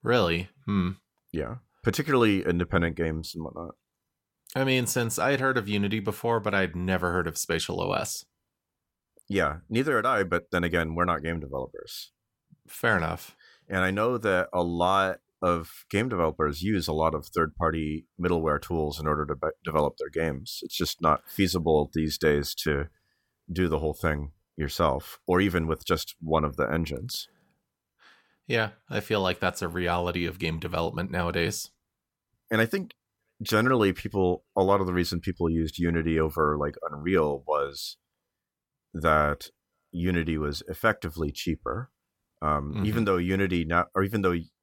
Really? Hmm. Yeah, particularly independent games and whatnot. I mean, since I'd heard of Unity before, but I'd never heard of Spatial OS. Yeah, neither had I, but then again, we're not game developers. Fair enough. And I know that a lot of game developers use a lot of third party middleware tools in order to be- develop their games. It's just not feasible these days to do the whole thing yourself or even with just one of the engines. Yeah, I feel like that's a reality of game development nowadays. And I think generally people a lot of the reason people used unity over like unreal was that unity was effectively cheaper um, mm-hmm. even though unity now, or even though uh,